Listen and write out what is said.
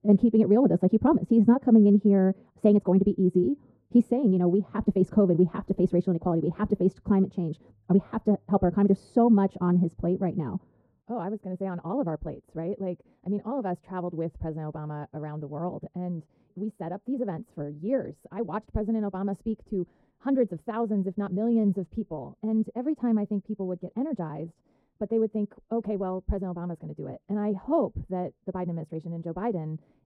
and keeping it real with us, like he promised. He's not coming in here saying it's going to be easy. He's saying, you know, we have to face COVID, we have to face racial inequality, we have to face climate change, we have to help our economy. There's so much on his plate right now. Oh, I was going to say on all of our plates, right? Like, I mean, all of us traveled with President Obama around the world and we set up these events for years. I watched President Obama speak to hundreds of thousands, if not millions of people. And every time I think people would get energized, but they would think, okay, well, President Obama's going to do it. And I hope that the Biden administration and Joe Biden.